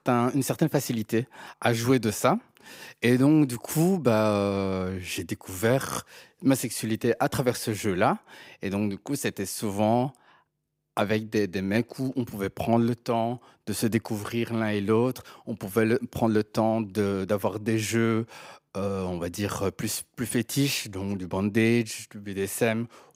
une certaine facilité à jouer de ça. Et donc, du coup, bah, euh, j'ai découvert ma sexualité à travers ce jeu-là. Et donc, du coup, c'était souvent avec des, des mecs où on pouvait prendre le temps de se découvrir l'un et l'autre. On pouvait le prendre le temps de, d'avoir des jeux. Euh, on va dire plus plus fétiche donc du bandage, du BDSM